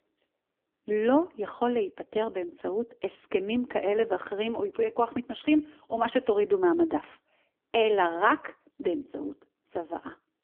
לא יכול להיפתר באמצעות הסכמים כאלה ואחרים, או יפויי כוח מתמשכים, או מה שתורידו מהמדף. אלא רק באמצעות צוואה.